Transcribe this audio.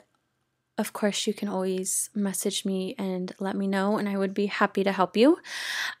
of course you can always message me and let me know and I would be happy to help you.